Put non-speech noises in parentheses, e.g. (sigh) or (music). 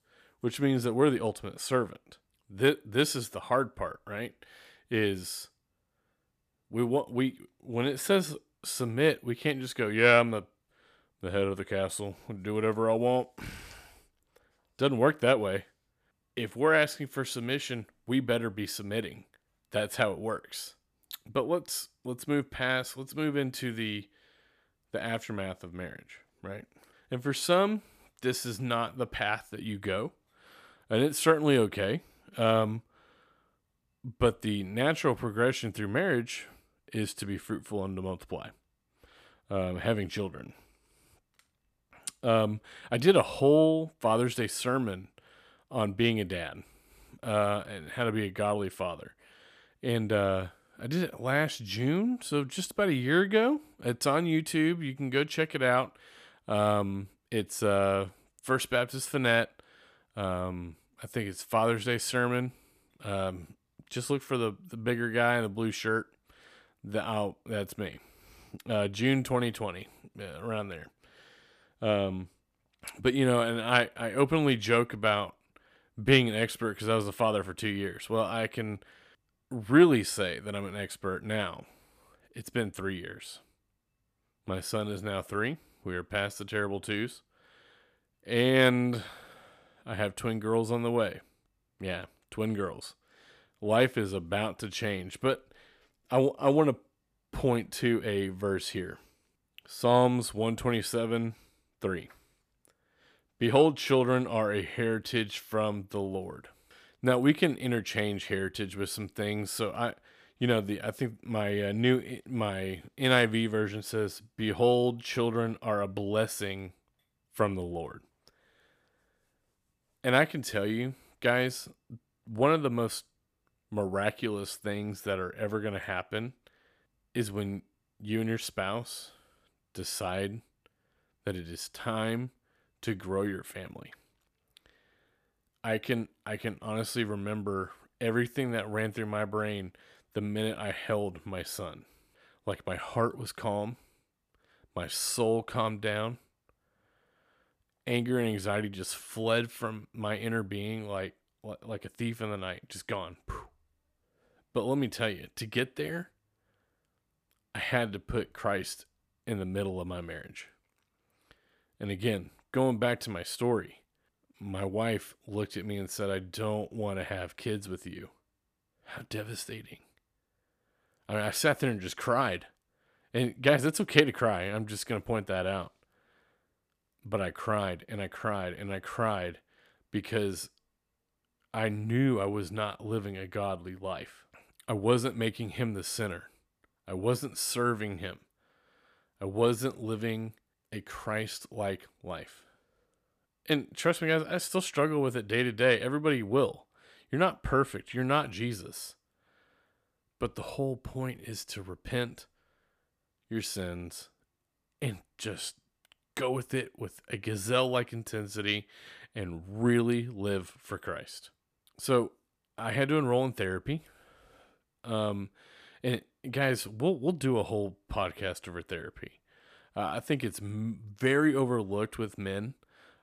which means that we're the ultimate servant Th- this is the hard part right is we want, we when it says submit we can't just go yeah i'm the, the head of the castle do whatever i want (sighs) doesn't work that way if we're asking for submission we better be submitting that's how it works but let's let's move past let's move into the the aftermath of marriage right and for some this is not the path that you go. And it's certainly okay. Um, but the natural progression through marriage is to be fruitful and to multiply, um, having children. Um, I did a whole Father's Day sermon on being a dad uh, and how to be a godly father. And uh, I did it last June. So just about a year ago. It's on YouTube. You can go check it out. Um, it's uh, First Baptist Finette. Um, I think it's Father's Day Sermon. Um, just look for the, the bigger guy in the blue shirt. The, oh, that's me. Uh, June 2020, yeah, around there. Um, but, you know, and I, I openly joke about being an expert because I was a father for two years. Well, I can really say that I'm an expert now. It's been three years. My son is now three. We are past the terrible twos. And I have twin girls on the way. Yeah, twin girls. Life is about to change. But I, w- I want to point to a verse here Psalms 127, 3. Behold, children are a heritage from the Lord. Now, we can interchange heritage with some things. So I you know the i think my uh, new my NIV version says behold children are a blessing from the lord and i can tell you guys one of the most miraculous things that are ever going to happen is when you and your spouse decide that it is time to grow your family i can i can honestly remember everything that ran through my brain the minute i held my son like my heart was calm my soul calmed down anger and anxiety just fled from my inner being like like a thief in the night just gone but let me tell you to get there i had to put christ in the middle of my marriage and again going back to my story my wife looked at me and said i don't want to have kids with you how devastating I, mean, I sat there and just cried. And guys, it's okay to cry. I'm just going to point that out. But I cried and I cried and I cried because I knew I was not living a godly life. I wasn't making him the sinner, I wasn't serving him. I wasn't living a Christ like life. And trust me, guys, I still struggle with it day to day. Everybody will. You're not perfect, you're not Jesus. But the whole point is to repent your sins and just go with it with a gazelle-like intensity and really live for Christ. So I had to enroll in therapy. Um, and guys, we'll, we'll do a whole podcast over therapy. Uh, I think it's very overlooked with men.